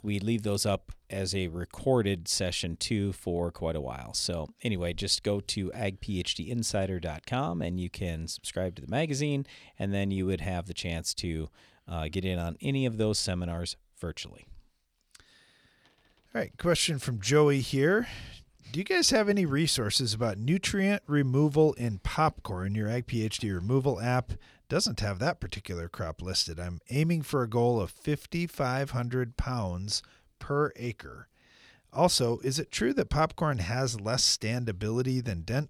we leave those up as a recorded session, too, for quite a while. So, anyway, just go to agphdinsider.com and you can subscribe to the magazine, and then you would have the chance to uh, get in on any of those seminars virtually. All right, question from Joey here Do you guys have any resources about nutrient removal in popcorn? Your AgPhD removal app doesn't have that particular crop listed. I'm aiming for a goal of 5,500 pounds. Per acre, also, is it true that popcorn has less standability than